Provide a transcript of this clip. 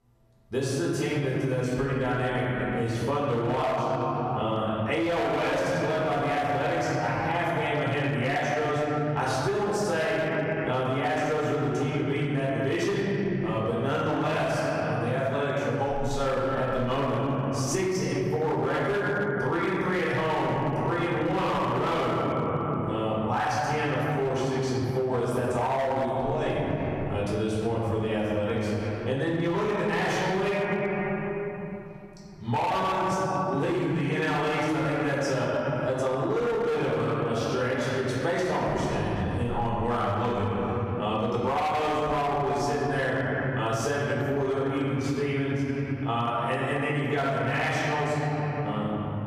this is a team that that's pretty dynamic. is fun to watch. Uh, AL West is led by the Athletics, a half game ahead of the Astros. I still say uh, the Astros are the team to beat in that division. Uh, but nonetheless, uh, the athletics are holding serve at the moment. six and four record, three and three at home, three and one on the road. Uh, last ten, of course six and four is that's all we've played uh, to this point for the athletics. And then you look at the National League, Marlins lead the NL East. I think that's a that's a little bit of a, a stretch. It's based on percentage on where I'm looking. Uh, but the Bravo's probably sitting there. Uh, seven and four they're even Stevens uh, and, and then you've got the Nationals, uh,